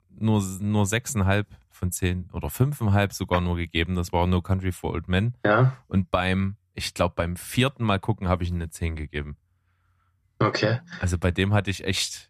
nur, nur 6,5 von 10 oder 5,5 sogar nur gegeben. Das war No Country for Old Men. Ja. Und beim, ich glaube, beim vierten Mal gucken habe ich eine 10 gegeben. Okay. Also bei dem hatte ich echt.